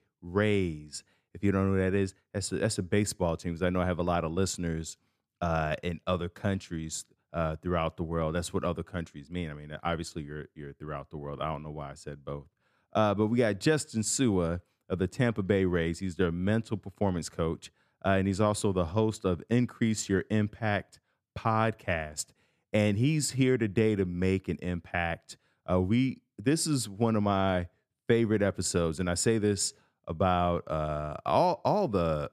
Rays. If you don't know who that is that's a, that's a baseball team. Because I know I have a lot of listeners uh, in other countries uh, throughout the world. That's what other countries mean. I mean, obviously you're you're throughout the world. I don't know why I said both. Uh, but we got Justin Sua. Of the Tampa Bay Rays, he's their mental performance coach, uh, and he's also the host of Increase Your Impact podcast. And he's here today to make an impact. Uh, we this is one of my favorite episodes, and I say this about uh, all, all the